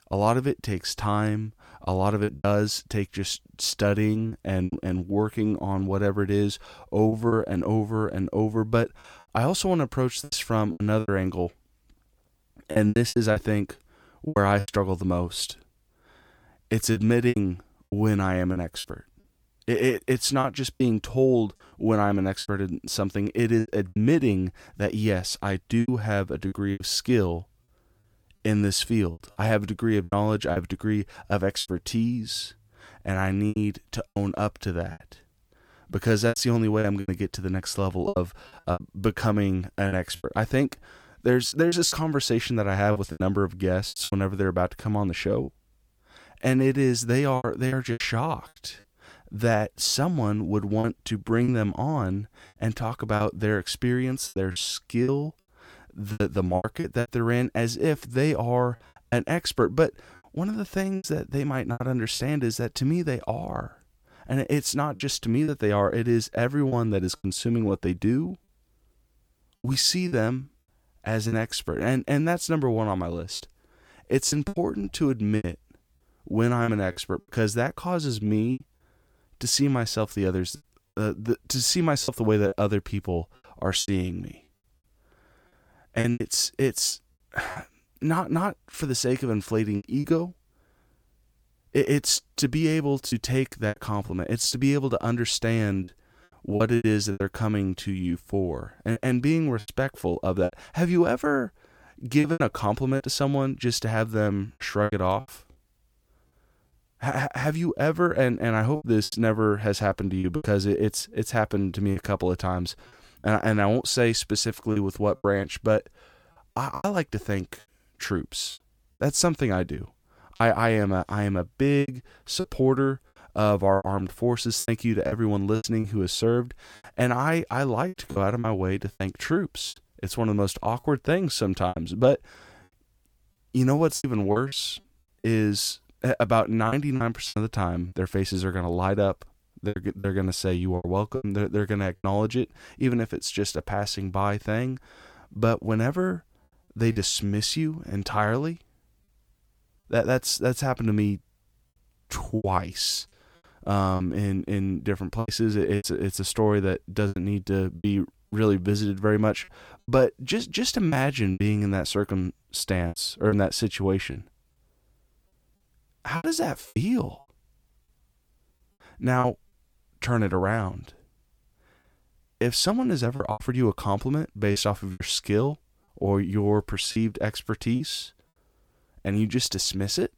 A lot of it takes time. A lot of it does take just studying and, and working on whatever it is over and over and over. But I also want to approach this from another angle. And this is, I think, where I struggle the most. It's admitting when I am an expert. It, it's not just being told when I'm an expert in something. It is admitting that yes, I do have a degree of skill in this field. I have a degree of knowledge. I have a degree of expertise, and I need to own up to that, because that's the only way I'm going to get to the next level of uh, becoming an expert. I think there's there's this conversation that I have with a number of guests whenever they're about to come on the show, and it is they are they are just shocked that someone would want to bring them on and talk about their experience, their skill, the the market that they're in as if they are an expert. But one of the things that they might not understand is that to me they are. And it's not just to me that they are, it is everyone that is consuming what they do. We see them as an expert. And and that's number 1 on my list. It's important to admit when I'm an expert because that causes me to see myself the others uh, the, to see myself the way that other people are seeing me and it's it's not not for the sake of inflating ego it's to be able to take that compliment it's to be able to understand what it is that they're coming to you for and, and being respectful of that Have you ever given a compliment to someone just to have them shrug it off? Have you ever? And, and I hope this never has happened to you because it's it's happened to me a couple of times, and I, and I won't say specifically with what branch. But I, I like to thank troops. That's something I do. I, I am a I am a big supporter of our armed forces. Thank you to everyone listening who has served, and I I like to go out of my way to thank troops. It's one of the most awkward things sometimes. But you know what's even worse is. About ninety nine percent of the time, their faces are going to light up. They're they're going to say, "You are welcome." They're they're going to acknowledge it, even if it's just a passing by thing. But whenever they dismiss you entirely, that that's that's happened to me twice, um, in in different places. It's it's a story that doesn't need to be really visited very much. But just, just imagine being in that circumstance or in that situation. How does that feel? Now, turn it around. If someone has ever offered you a compliment based off of your skill or your perceived expertise, and you just dismiss it,